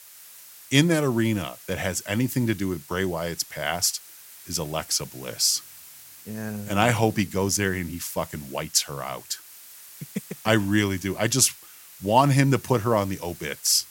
in that arena that has anything to do with Bray Wyatt's past is Alexa bliss. Yeah. And I hope he goes there and he fucking whites her out i really do i just want him to put her on the obits